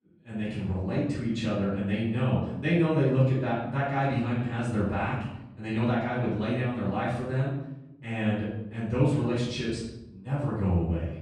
and they can relate to each other and they know they know they look at that that guy behind them has their back and they know that guy would lay down their life for them and and those relationships never go away